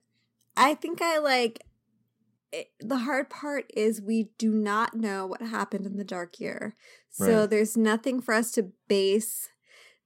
I think I like it, the hard part is we do not know what happened in the dark year, so right. there's nothing for us to base.